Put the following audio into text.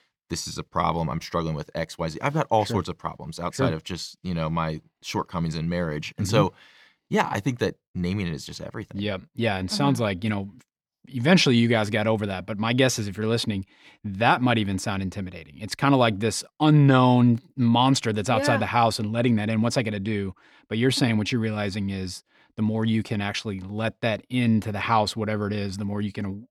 this is a problem. I'm struggling with X, Y, Z. I've got all sure. sorts of problems outside sure. of just, you know, my shortcomings in marriage. And mm-hmm. so, yeah, I think that naming it is just everything. Yeah, yeah, and mm-hmm. sounds like you know, eventually you guys got over that. But my guess is, if you're listening, that might even sound intimidating. It's kind of like this unknown monster that's outside yeah. the house and letting that in. What's I going to do? But you're saying what you're realizing is the more you can actually let that into the house, whatever it is, the more you can